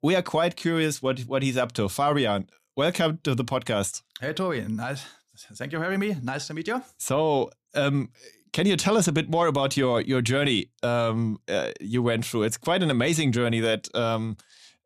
we are quite curious what what he's up to fabian Welcome to the podcast. Hey, Tori. Nice, thank you for having me. Nice to meet you. So, um, can you tell us a bit more about your, your journey um, uh, you went through? It's quite an amazing journey that, um,